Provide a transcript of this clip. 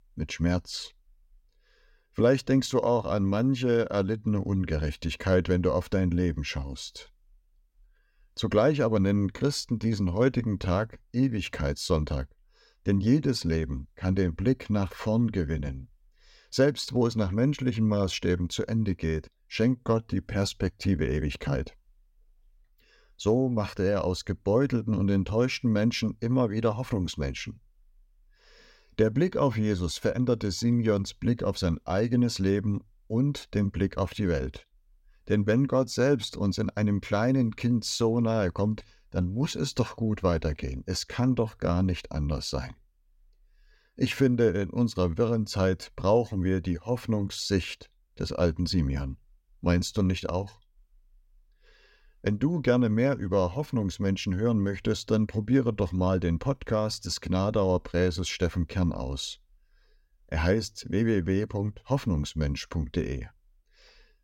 mit Schmerz. Vielleicht denkst du auch an manche erlittene Ungerechtigkeit, wenn du auf dein Leben schaust. Zugleich aber nennen Christen diesen heutigen Tag Ewigkeitssonntag, denn jedes Leben kann den Blick nach vorn gewinnen. Selbst wo es nach menschlichen Maßstäben zu Ende geht, schenkt Gott die Perspektive Ewigkeit. So machte er aus gebeutelten und enttäuschten Menschen immer wieder Hoffnungsmenschen. Der Blick auf Jesus veränderte Simeons Blick auf sein eigenes Leben und den Blick auf die Welt. Denn wenn Gott selbst uns in einem kleinen Kind so nahe kommt, dann muß es doch gut weitergehen. Es kann doch gar nicht anders sein. Ich finde, in unserer wirren Zeit brauchen wir die Hoffnungssicht des alten Simeon. Meinst du nicht auch? Wenn du gerne mehr über Hoffnungsmenschen hören möchtest, dann probiere doch mal den Podcast des Gnadauer Präses Steffen Kern aus. Er heißt www.hoffnungsmensch.de